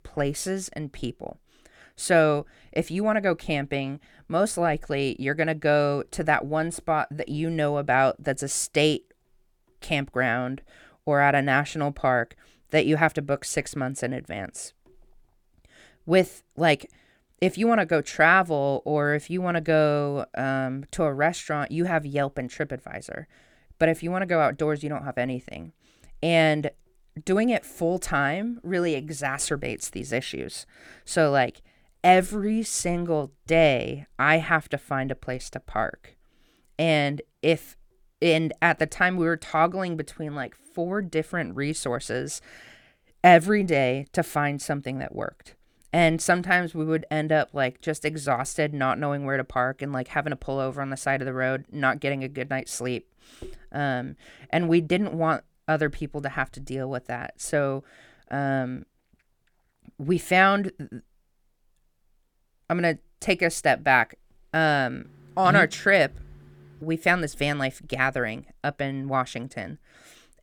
places and people. So, if you want to go camping, most likely you're going to go to that one spot that you know about that's a state campground or at a national park that you have to book six months in advance. With like if you want to go travel or if you want to go um, to a restaurant, you have Yelp and TripAdvisor. But if you want to go outdoors, you don't have anything. And doing it full time really exacerbates these issues. So, like every single day, I have to find a place to park. And if, and at the time, we were toggling between like four different resources every day to find something that worked. And sometimes we would end up like just exhausted, not knowing where to park and like having to pull over on the side of the road, not getting a good night's sleep. Um, and we didn't want other people to have to deal with that. So um, we found, I'm going to take a step back. Um, on mm-hmm. our trip, we found this van life gathering up in Washington.